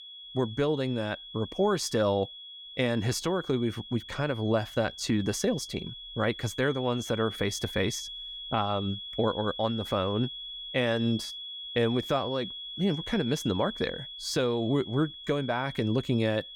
we're building that rapport still. And historically, we've we've kind of left that to the sales team, right? Because they're the ones that are face to face, or on the phone. And and we thought, like, man, we're kind of missing the mark there. So we're we're going back and looking at,